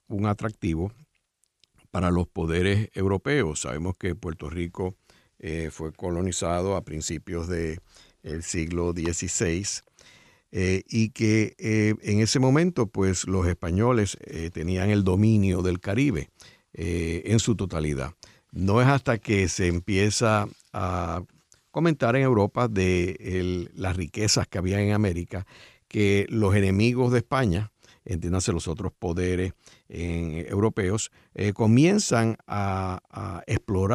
un atractivo para los poderes europeos. Sabemos que Puerto Rico eh, fue colonizado a principios del de siglo XVI. Eh, y que eh, en ese momento, pues, los españoles eh, tenían el dominio del Caribe eh, en su totalidad. No es hasta que se empieza a comentar en Europa de el, las riquezas que había en América, que los enemigos de España, entiéndanse los otros poderes eh, europeos, eh, comienzan a, a